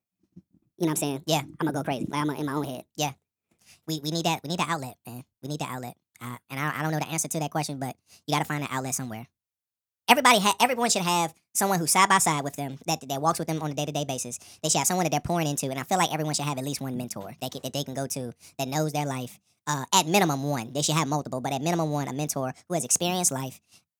you know what I'm saying yeah I'm gonna go crazy like I'm in my own head yeah we we need that we need that outlet man we need that outlet uh and i don't I don't know the answer to that question but you gotta find that outlet somewhere everybody had everyone should have someone who's side by side with them that that walks with them on a day-to-day basis they should have someone that they're pouring into and i feel like everyone should have at least one mentor they can, that they can go to that knows their life uh at minimum one they should have multiple but at minimum one a mentor who has experienced life